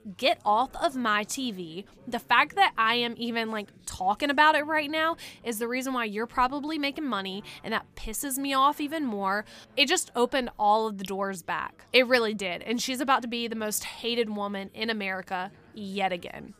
get off of my tv the fact that i am even like talking about it right now is the reason why you're probably making money and that pisses me off even more it just opened all of the doors back it really did and she's about to be the most hated woman in america yet again